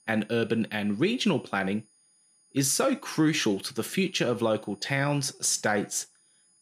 and urban and regional planning is so crucial to the future of local towns, states,